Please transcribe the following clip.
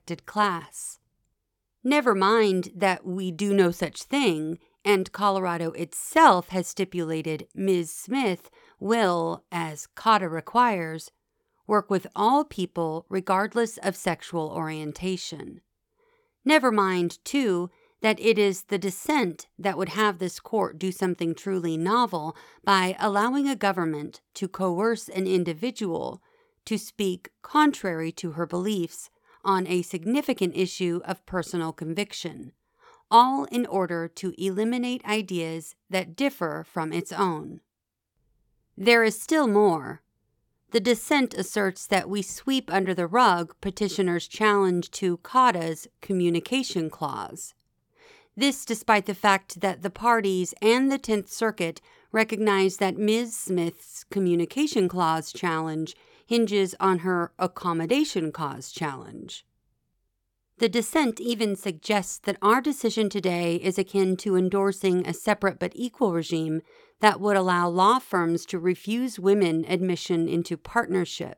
class. Never mind that we do no such thing, and Colorado itself has stipulated Ms. Smith will, as Cotta requires, work with all people regardless of sexual orientation. Never mind, too, that it is the dissent that would have this court do something truly novel by allowing a government to coerce an individual to speak contrary to her beliefs on a significant issue of personal conviction, all in order to eliminate ideas that differ from its own. There is still more. The dissent asserts that we sweep under the rug petitioners' challenge to CADA's communication clause. This, despite the fact that the parties and the Tenth Circuit recognize that Ms. Smith's Communication Clause challenge hinges on her Accommodation Clause challenge. The dissent even suggests that our decision today is akin to endorsing a separate but equal regime that would allow law firms to refuse women admission into